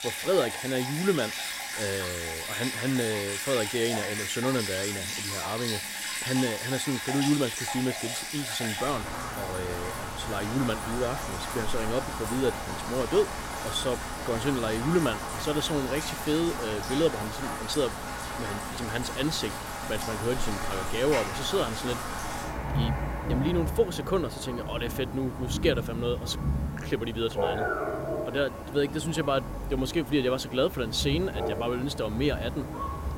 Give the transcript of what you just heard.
hvor Frederik, han er julemand... Øh, og han, han, øh, Frederik, det er en af sønnerne, der er en af de her arvinge. Han, øh, han er sådan klædt ud i julemandskostume skal ind til, sine børn, og, øh, og så leger julemand på juleaften, og så bliver han så ringet op og får at vide, at hans mor er død, og så går han så ind og leger julemand, og så er der sådan nogle rigtig fede øh, billeder, hvor han ligesom, man sidder med han, ligesom hans ansigt, mens man kan høre, at de sådan pakker gaver op, og så sidder han sådan lidt i, jamen lige nogle få sekunder, og så tænker jeg, åh, det er fedt, nu, nu sker der fandme noget, og så klipper de videre til noget andet. Og der ved jeg ikke, det synes jeg bare at det var måske fordi jeg var så glad for den scene at jeg bare ville der om mere af den.